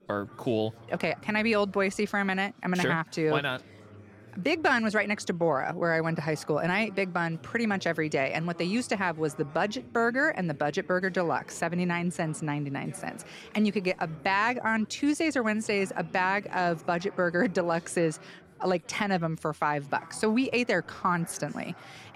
are cool. Okay, can I be old Boise for a minute? I'm gonna sure. have to. Why not? Big Bun was right next to Bora, where I went to high school, and I ate Big Bun pretty much every day. And what they used to have was the Budget Burger and the Budget Burger Deluxe, seventy nine cents, ninety nine cents, and you could get a bag on Tuesdays or Wednesdays, a bag of Budget Burger Deluxes like 10 of them for 5 bucks. So we ate there constantly.